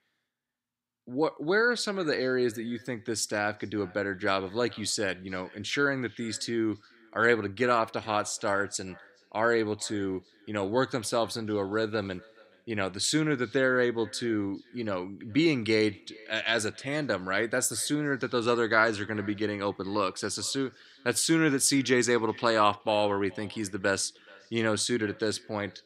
what where are some of the areas that you think this staff could do a better job of, like you said, you know, ensuring that these two are able to get off to hot starts and are able to, you know, work themselves into a rhythm and you know the sooner that they're able to you know be engaged as a tandem right that's the sooner that those other guys are going to be getting open looks that's the soo- that's sooner that cj's able to play off ball where we think he's the best you know suited at this point